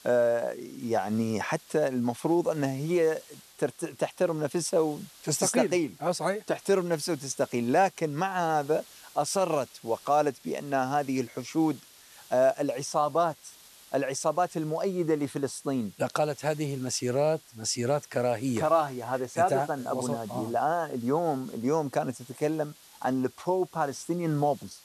يعني حتى المفروض أنها هي تحترم نفسها وتستقيل تحترم نفسها وتستقيل لكن مع هذا أصرت وقالت بأن هذه الحشود العصابات العصابات المؤيدة لفلسطين قالت هذه المسيرات مسيرات كراهية كراهية هذا سابقا أبو ناجي الآن اليوم, اليوم كانت تتكلم عن البرو palestinian موبز